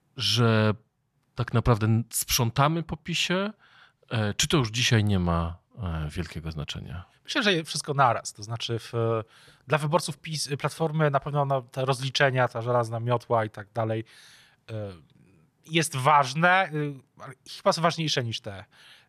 że tak naprawdę sprzątamy po pisie, czy to już dzisiaj nie ma wielkiego znaczenia? Myślę, że wszystko naraz. To znaczy, w, dla wyborców PiS platformy, na pewno na te rozliczenia, ta żelazna miotła i tak dalej. Jest ważne, chyba są ważniejsze niż te